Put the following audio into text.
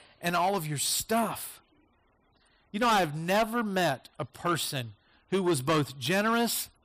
and all of your stuff. You know I've never met a person who was both generous